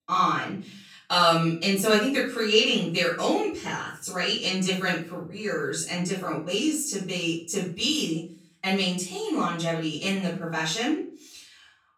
on. Um, and so I think they're creating their own paths, right. In different careers and different ways to be, to be and maintain longevity in the profession.